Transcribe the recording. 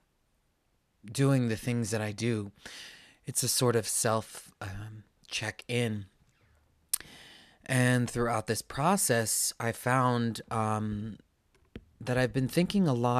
doing the things that I do. It's a sort of self um, check in. And throughout this process, I found um, that I've been thinking a